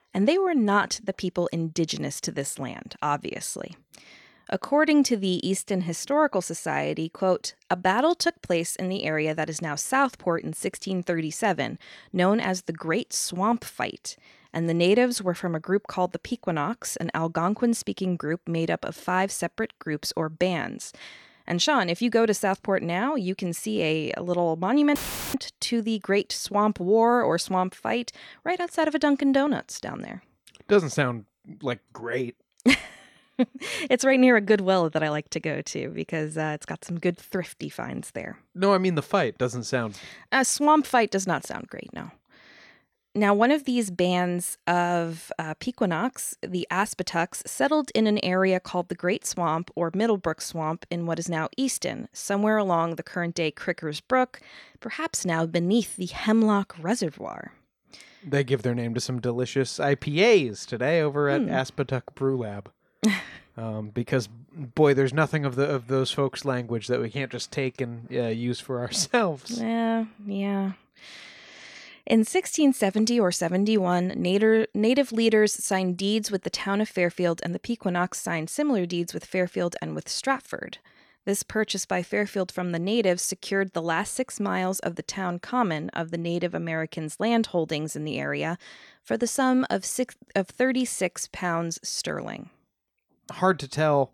And they were not the people indigenous to this land, obviously. According to the Eastern Historical Society, quote, "...a battle took place in the area that is now Southport in 1637, known as the Great Swamp Fight." And the natives were from a group called the Pequinox, an Algonquin-speaking group made up of five separate groups or bands. And Sean, if you go to Southport now, you can see a, a little monument to the Great Swamp War or Swamp Fight right outside of a Dunkin' Donuts down there. Doesn't sound like great. it's right near a Goodwill that I like to go to because uh, it's got some good thrifty finds there. No, I mean the fight doesn't sound. A uh, swamp fight does not sound great. No. Now, one of these bands of uh, Pequinox, the Aspatucks, settled in an area called the Great Swamp or Middlebrook Swamp in what is now Easton, somewhere along the current-day Crickers Brook, perhaps now beneath the Hemlock Reservoir. They give their name to some delicious IPAs today over at mm. Aspatuck Brew Lab. um, because, boy, there's nothing of, the, of those folks' language that we can't just take and uh, use for ourselves. Yeah, yeah. In 1670 or 71, native leaders signed deeds with the town of Fairfield and the Pequinox signed similar deeds with Fairfield and with Stratford. This purchase by Fairfield from the natives secured the last six miles of the town common of the Native Americans land holdings in the area for the sum of, six, of 36 pounds sterling. Hard to tell.